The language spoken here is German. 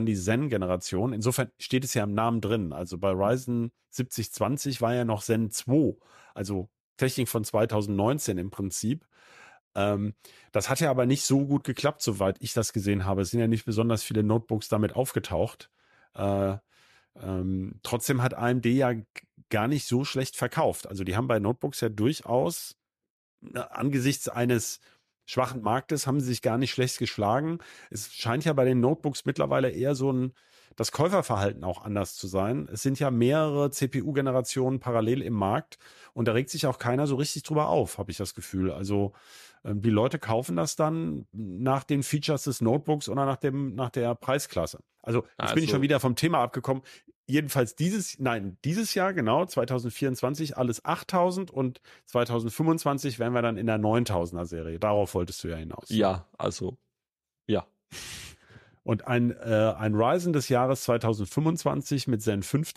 die Zen-Generation. Insofern steht es ja im Namen drin. Also bei Ryzen 7020 war ja noch Zen 2, also Technik von 2019 im Prinzip. Ähm, das hat ja aber nicht so gut geklappt, soweit ich das gesehen habe. Es sind ja nicht besonders viele Notebooks damit aufgetaucht. Äh, ähm, trotzdem hat AMD ja g- gar nicht so schlecht verkauft. Also, die haben bei Notebooks ja durchaus äh, angesichts eines schwachen Marktes haben sie sich gar nicht schlecht geschlagen. Es scheint ja bei den Notebooks mittlerweile eher so ein das Käuferverhalten auch anders zu sein. Es sind ja mehrere CPU-Generationen parallel im Markt und da regt sich auch keiner so richtig drüber auf, habe ich das Gefühl. Also wie Leute kaufen das dann nach den Features des Notebooks oder nach dem nach der Preisklasse. Also, jetzt also. bin ich schon wieder vom Thema abgekommen. Jedenfalls dieses nein, dieses Jahr genau 2024 alles 8000 und 2025 werden wir dann in der 9000er Serie. Darauf wolltest du ja hinaus. Ja, also ja. Und ein äh, ein Ryzen des Jahres 2025 mit Zen 5